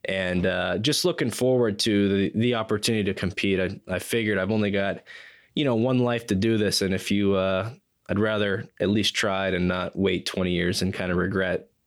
and uh, just looking forward to the the opportunity to compete I, I figured I've only got you know one life to do this and if you uh, I'd rather at least try it and not wait 20 years and kind of regret